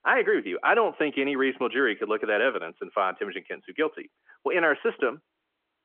I agree with you. I don't think any reasonable jury could look at that evidence and find Timogen Kinsu guilty. Well, in our system,